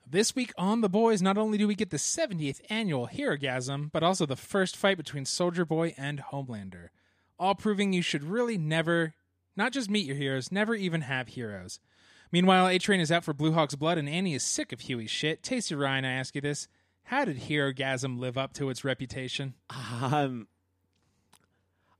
This week on The Boys, not only do we get the 70th annual Herogasm, but also the first fight between Soldier Boy and Homelander. All proving you should really never, not just meet your heroes, never even have heroes. Meanwhile, A-Train is out for Blue Hawk's Blood and Annie is sick of Huey's shit. Tasty Ryan, I ask you this, how did Herogasm live up to its reputation? Um,